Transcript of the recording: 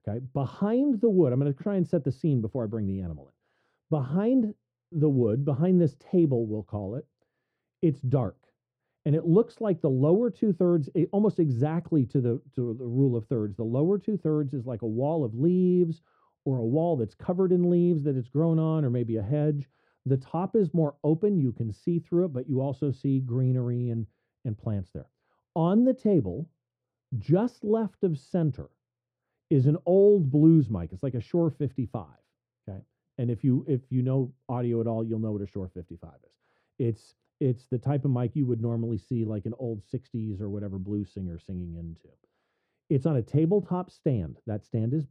Behind the wood, I'm going to try and set the scene before I bring the animal in. Behind the wood, behind this table, we'll call it, it's dark. And it looks like the lower two thirds, almost exactly to the to the rule of thirds. The lower two thirds is like a wall of leaves, or a wall that's covered in leaves that it's grown on, or maybe a hedge. The top is more open; you can see through it, but you also see greenery and and plants there. On the table, just left of center, is an old blues mic. It's like a Shure fifty-five. Okay. And if you if you know audio at all, you'll know what a Shure fifty five is. It's it's the type of mic you would normally see like an old sixties or whatever blue singer singing into. It's on a tabletop stand. That stand is